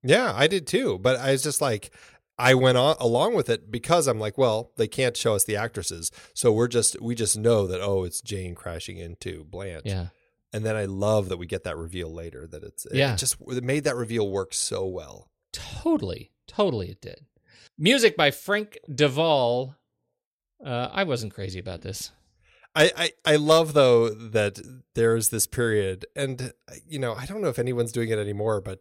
Yeah, I did too, but I was just like I went on, along with it because I'm like, well, they can't show us the actresses. So we're just, we just know that, oh, it's Jane crashing into Blanche. Yeah. And then I love that we get that reveal later that it's it, yeah. it just it made that reveal work so well. Totally. Totally. It did. Music by Frank Duvall. Uh, I wasn't crazy about this. I, I, I love though that there's this period and, you know, I don't know if anyone's doing it anymore,